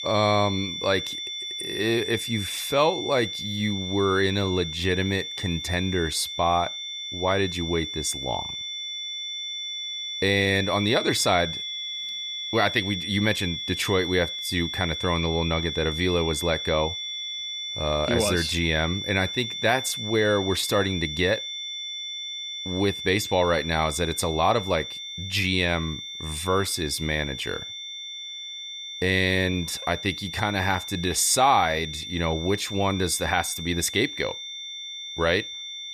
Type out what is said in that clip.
um like if you felt like you were in a legitimate contender spot, why did you wait this long? And on the other side, well, I think we—you mentioned Detroit. We have to kind of throw in the little nugget that Avila was let go uh, as was. their GM, and I think that's where we're starting to get with baseball right now is that it's a lot of like GM versus manager. And I think you kind of have to decide you know which one does the has to be the scapegoat, right?